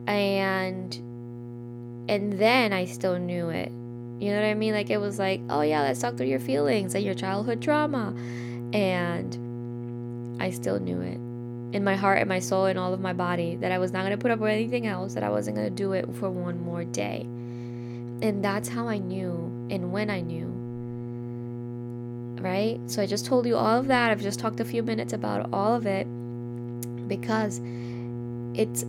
and and then I still knew it you know what I mean like it was like oh yeah let's talk through your feelings and your childhood trauma and I still knew it in my heart and my soul and all of my body that I was not going to put up with anything else that I wasn't going to do it for one more day and that's how I knew and when I knew right so i just told you all of that i've just talked a few minutes about all of it because it's